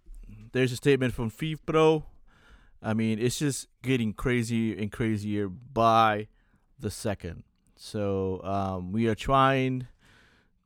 there's a statement from fifa pro. i mean, it's just getting crazier and crazier by the second. so um, we are trying